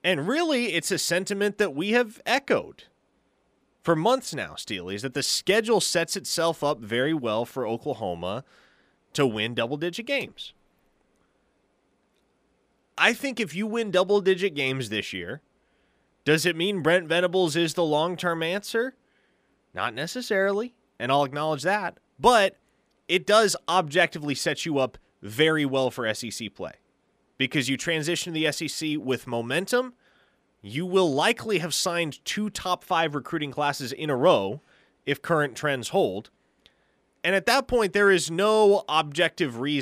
And really, it's a sentiment that we have echoed for months now, is that the schedule sets itself up very well for Oklahoma to win double-digit games. I think if you win double-digit games this year, does it mean Brent Venables is the long-term answer? Not necessarily, and I'll acknowledge that. But it does objectively set you up very well for sec play because you transition to the sec with momentum you will likely have signed two top five recruiting classes in a row if current trends hold and at that point there is no objective